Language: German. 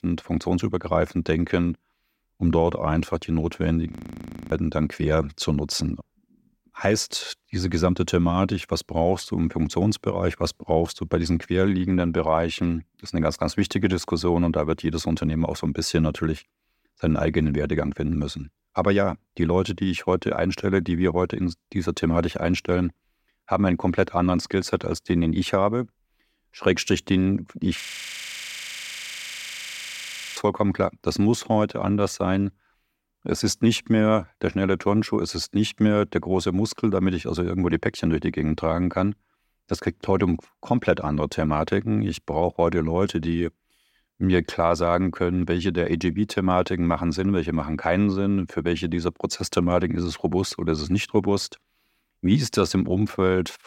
funktionsübergreifend denken, um dort einfach die notwendigen Fähigkeiten dann quer zu nutzen. Heißt diese gesamte Thematik, was brauchst du im Funktionsbereich, was brauchst du bei diesen querliegenden Bereichen? Das ist eine ganz, ganz wichtige Diskussion und da wird jedes Unternehmen auch so ein bisschen natürlich seinen eigenen Werdegang finden müssen. Aber ja, die Leute, die ich heute einstelle, die wir heute in dieser Thematik einstellen, haben einen komplett anderen Skillset als den, den ich habe. Schrägstrich, den ich ist vollkommen klar. Das muss heute anders sein. Es ist nicht mehr der schnelle Turnschuh, es ist nicht mehr der große Muskel, damit ich also irgendwo die Päckchen durch die Gegend tragen kann. Das kriegt heute um komplett andere Thematiken. Ich brauche heute Leute, die mir klar sagen können, welche der AGB-Thematiken machen Sinn, welche machen keinen Sinn, für welche dieser Prozessthematiken ist es robust oder ist es nicht robust. Wie ist das im Umfeld